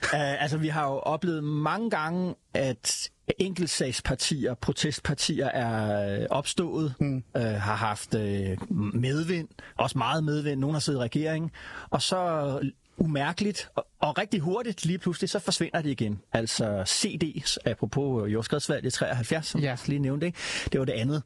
altså vi har jo oplevet mange gange at og protestpartier er opstået mm. øh, har haft medvind også meget medvind nogle har siddet i regering og så umærkeligt og rigtig hurtigt, lige pludselig, så forsvinder de igen. Altså CD's apropos Jordskredsvalget i 73, som ja. jeg lige nævnte, ikke? det var det andet